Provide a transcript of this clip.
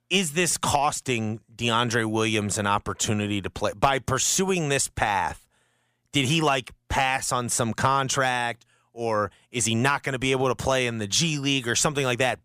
is this costing DeAndre Williams an opportunity to play by pursuing this path? Did he like pass on some contract or is he not going to be able to play in the G League or something like that